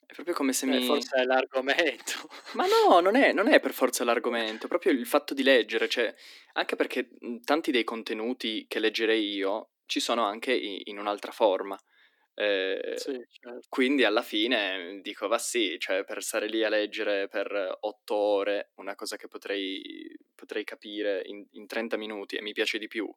È Proprio come se eh, mi fosse. è l'argomento. Ma no, non è, non è per forza l'argomento. È proprio il fatto di leggere. Cioè, anche perché tanti dei contenuti che leggerei io ci sono anche in, in un'altra forma. Eh, sì, certo. Quindi alla fine dico, va sì, cioè, per stare lì a leggere per otto ore una cosa che potrei, potrei capire in, in 30 minuti e mi piace di più